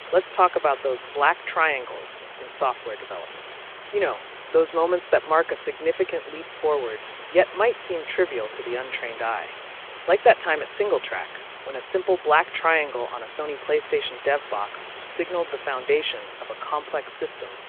let's talk about those black triangles in software development. You know, those moments that mark a significant leap forward, yet might seem trivial to the untrained eye. Like that time at Singletrack, when a simple black triangle on a Sony PlayStation dev box signaled the foundation of a complex system